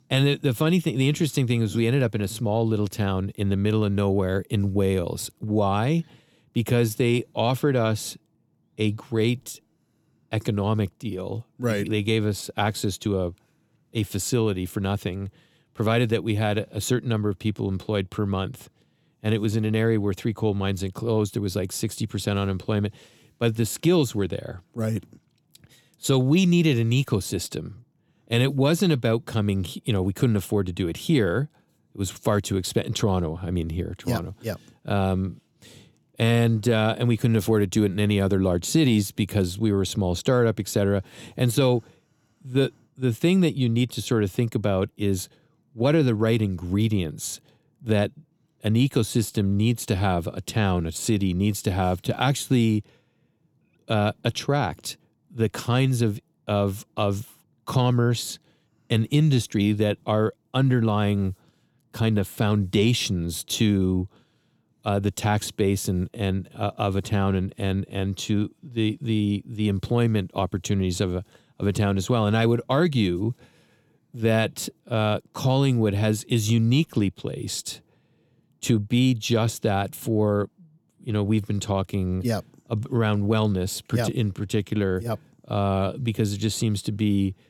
And the, the funny thing, the interesting thing, is we ended up in a small little town in the middle of nowhere in Wales. Why? Because they offered us. A great economic deal. Right, they, they gave us access to a, a facility for nothing, provided that we had a certain number of people employed per month, and it was in an area where three coal mines had closed. There was like sixty percent unemployment, but the skills were there. Right, so we needed an ecosystem, and it wasn't about coming. You know, we couldn't afford to do it here. It was far too expensive in Toronto. I mean, here, Toronto. Yeah. yeah. Um, and, uh, and we couldn't afford to do it in any other large cities because we were a small startup, et cetera. And so the the thing that you need to sort of think about is what are the right ingredients that an ecosystem needs to have a town, a city needs to have to actually uh, attract the kinds of, of of commerce and industry that are underlying kind of foundations to, uh, the tax base and and uh, of a town and, and and to the the the employment opportunities of a of a town as well. And I would argue that uh, Collingwood has is uniquely placed to be just that. For you know, we've been talking yep. around wellness in yep. particular, yep. Uh, because it just seems to be